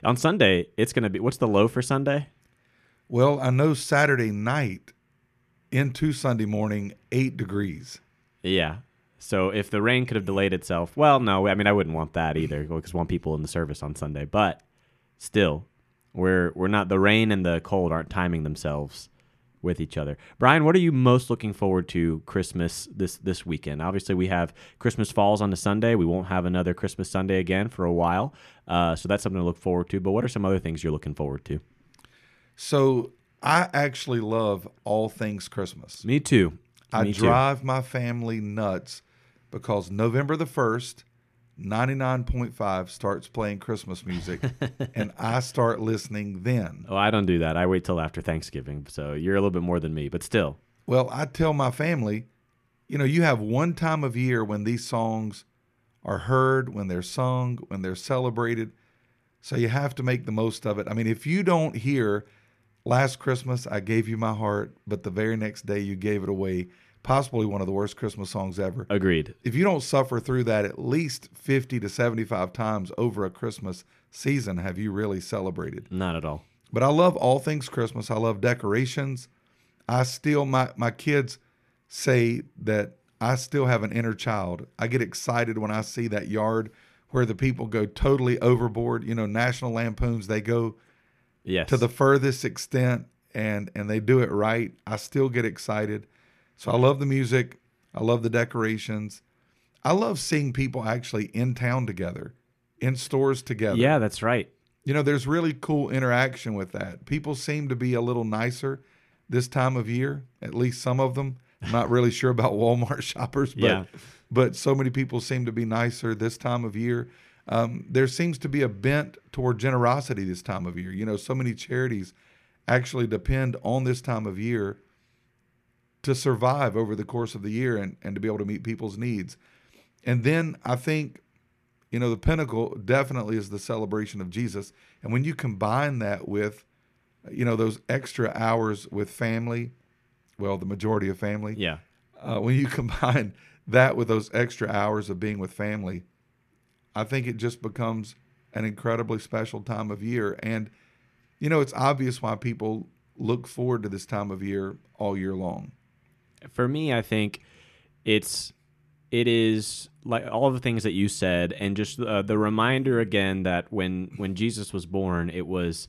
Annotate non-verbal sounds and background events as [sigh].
on sunday it's going to be what's the low for sunday well i know saturday night into sunday morning 8 degrees yeah so if the rain could have delayed itself well no i mean i wouldn't want that either because want people in the service on sunday but still we're, we're not the rain and the cold aren't timing themselves with each other brian what are you most looking forward to christmas this, this weekend obviously we have christmas falls on the sunday we won't have another christmas sunday again for a while uh, so that's something to look forward to but what are some other things you're looking forward to so i actually love all things christmas me too i me drive too. my family nuts because november the 1st 99.5 starts playing Christmas music [laughs] and I start listening then. Oh, I don't do that. I wait till after Thanksgiving. So you're a little bit more than me, but still. Well, I tell my family you know, you have one time of year when these songs are heard, when they're sung, when they're celebrated. So you have to make the most of it. I mean, if you don't hear last Christmas, I gave you my heart, but the very next day you gave it away possibly one of the worst christmas songs ever agreed if you don't suffer through that at least 50 to 75 times over a christmas season have you really celebrated not at all but i love all things christmas i love decorations i still my my kids say that i still have an inner child i get excited when i see that yard where the people go totally overboard you know national lampoons they go yeah to the furthest extent and and they do it right i still get excited so I love the music. I love the decorations. I love seeing people actually in town together, in stores together. Yeah, that's right. You know, there's really cool interaction with that. People seem to be a little nicer this time of year, at least some of them. I'm not really [laughs] sure about Walmart shoppers, but yeah. but so many people seem to be nicer this time of year. Um, there seems to be a bent toward generosity this time of year. You know, so many charities actually depend on this time of year to survive over the course of the year and, and to be able to meet people's needs and then i think you know the pinnacle definitely is the celebration of jesus and when you combine that with you know those extra hours with family well the majority of family yeah uh, when you combine that with those extra hours of being with family i think it just becomes an incredibly special time of year and you know it's obvious why people look forward to this time of year all year long for me i think it's it is like all of the things that you said and just uh, the reminder again that when when jesus was born it was